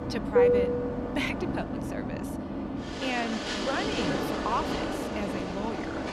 to private back to public service. And running for office as a lawyer